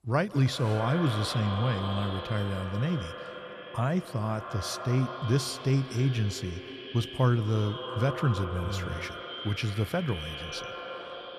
rightly so, I was the same way when I retired out of the Navy. I thought the state, this state agency was part of the Veterans Administration, mm-hmm. which is the federal agency.